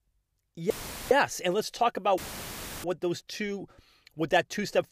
yes. And let's talk about what those two, what that two-step